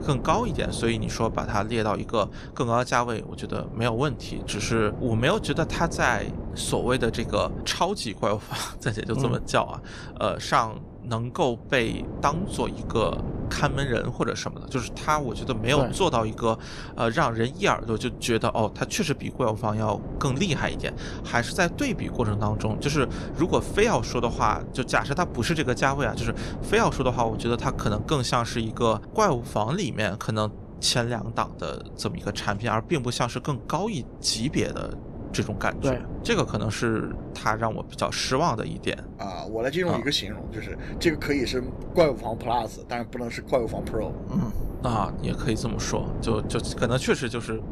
更高一点，所以你说把它列到一个更高的价位，我觉得没有问题。只是我没有觉得它在所谓的这个超级怪物，暂且就这么叫啊、嗯，呃，上能够被当做一个。看门人或者什么的，就是他，我觉得没有做到一个呃，让人一耳朵就觉得哦，他确实比怪物房要更厉害一点。还是在对比过程当中，就是如果非要说的话，就假设它不是这个价位啊，就是非要说的话，我觉得它可能更像是一个怪物房里面可能前两档的这么一个产品，而并不像是更高一级别的。这种感觉，这个可能是它让我比较失望的一点啊。我来借用一个形容，啊、就是这个可以是怪物房 Plus，但是不能是怪物房 Pro。嗯，啊，也可以这么说，就就可能确实就是